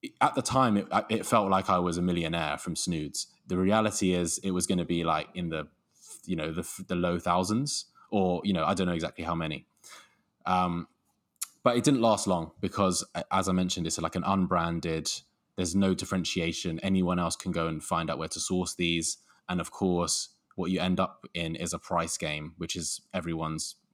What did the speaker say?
At the time, it, it felt like I was a millionaire from Snoods. The reality is, it was going to be like in the you know the, the low thousands, or you know I don't know exactly how many. Um, but it didn't last long because, as I mentioned, it's like an unbranded. There's no differentiation. Anyone else can go and find out where to source these. And of course, what you end up in is a price game, which is everyone's